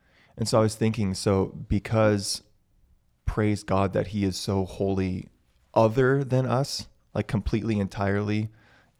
and so I was thinking, so because praise God that He is so holy, other than us, like completely, entirely,